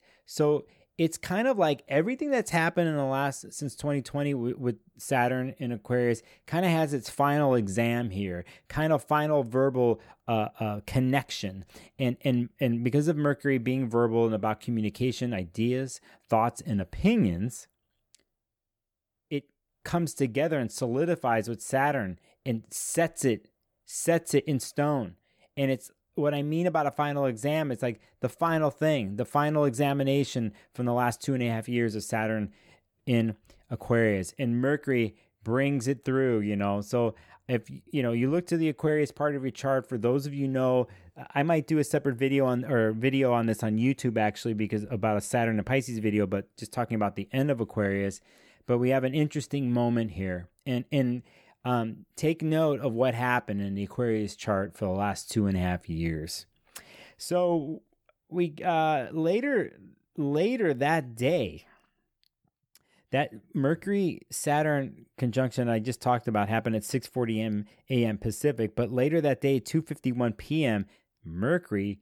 So it's kind of like everything that's happened in the last since 2020 with Saturn in Aquarius kind of has its final exam here, kind of final verbal uh, uh, connection. And and and because of Mercury being verbal and about communication, ideas, thoughts, and opinions comes together and solidifies with saturn and sets it sets it in stone and it's what i mean about a final exam it's like the final thing the final examination from the last two and a half years of saturn in aquarius and mercury brings it through you know so if you know you look to the aquarius part of your chart for those of you know i might do a separate video on or video on this on youtube actually because about a saturn and pisces video but just talking about the end of aquarius but we have an interesting moment here. And, and um, take note of what happened in the Aquarius chart for the last two and a half years. So we uh, later, later that day, that Mercury-Saturn conjunction I just talked about happened at 6.40 a.m. Pacific. But later that day, 2.51 p.m., Mercury